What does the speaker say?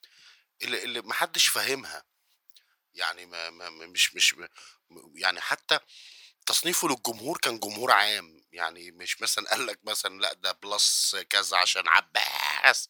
اللي, اللي ما حدش فهمها يعني ما ما مش مش ما يعني حتى تصنيفه للجمهور كان جمهور عام يعني مش مثلا قال لك مثلا لا ده بلص كذا عشان عباس و